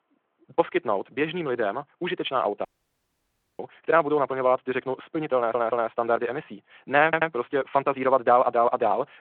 poskytnout běžným lidem užitečná auta která budou naplňovat ty, řeknu, splnitelné standardy emisí. Ne prostě fantazírovat dál a dál a dál,